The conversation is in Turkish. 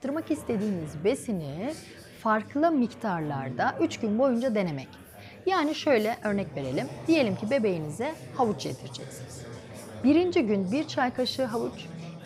istediğiniz besini farklı miktarlarda üç gün boyunca denemek. Yani şöyle örnek verelim. Diyelim ki bebeğinize havuç yedireceksiniz. Birinci gün bir çay kaşığı havuç,